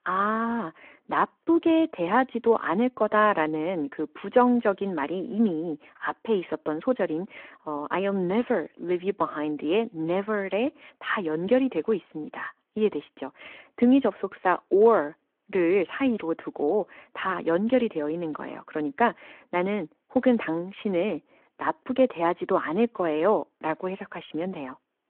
아, 나쁘게 대하지도 않을 거다라는 그 부정적인 말이 이미 앞에 있었던 소절인, 어, I'll never leave you b e h i n d 의 never에 다 연결이 되고 있습니다. 이해되시죠? 등위접속사 or를 사이로 두고 다 연결이 되어 있는 거예요. 그러니까 나는 혹은 당신을 나쁘게 대하지도 않을 거예요. 라고 해석하시면 돼요.